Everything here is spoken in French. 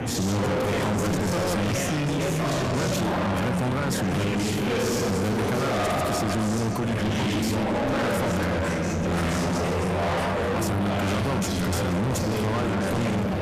ce mélange entre tendresse c'est des personnages. C'est, c'est euh... Ouais, puis il y a une vraie tendresse, une ah vraie... Ouais. un vrai décalage, et je trouve qu'il saisit une mélancolie de l'époque aussi hyper forte. Moi, euh... c'est un mec que j'adore. Je trouve que c'est un monstre de travail. Comme